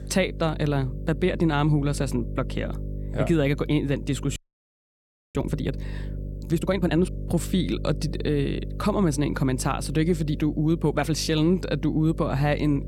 tag dig, eller barber din armhuler, så er sådan blokeret. Ja. Jeg gider ikke at gå ind i den diskussion, fordi at hvis du går ind på en anden profil, og det, øh, kommer med sådan en kommentar, så det er ikke, fordi du er ude på, i hvert fald sjældent, at du er ude på at have en,